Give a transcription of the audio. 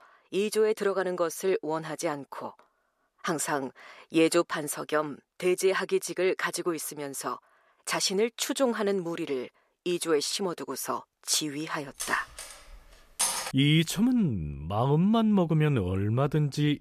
이조에 들어가는 것을 원하지 않고 항상 예조판서겸 대제학이직을 가지고 있으면서 자신을 추종하는 무리를 이조에 심어두고서 지휘하였다. 이첨은 마음만 먹으면 얼마든지